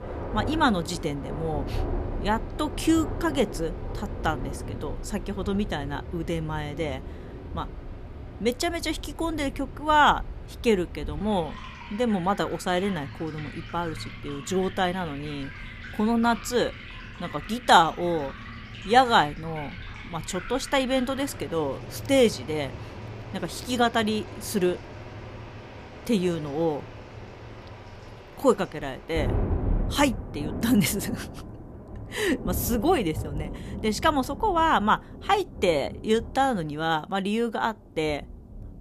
、まあ、今の時点でもやっと9ヶ月経ったんですけど先ほどみたいな腕前で、まあ、めちゃめちゃ弾き込んでる曲は弾けるけるどもでもまだ抑えれないコードもいっぱいあるしっていう状態なのにこの夏何かギターを野外の、まあ、ちょっとしたイベントですけどステージでなんか弾き語りするっていうのを声かけられて「はい」って言ったんです。まあすごいですよね。でしかもそこは「まあ、はい」って言ったのには、まあ、理由があって。